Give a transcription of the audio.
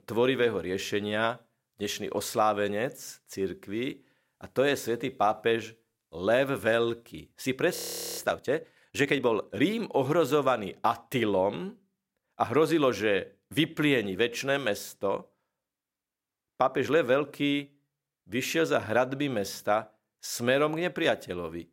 tvorivého riešenia dnešný oslávenec cirkvi a to je svätý pápež Lev Veľký. Si predstavte, že keď bol Rím ohrozovaný Atilom a hrozilo, že vypliení väčšné mesto, pápež Lev Veľký vyšiel za hradby mesta smerom k nepriateľovi,